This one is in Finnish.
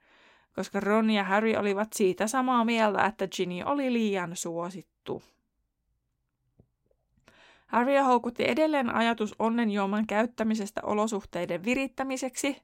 koska Ron ja Harry olivat siitä samaa mieltä, että Ginny oli liian suosittu. Harry houkutti edelleen ajatus onnenjuoman käyttämisestä olosuhteiden virittämiseksi.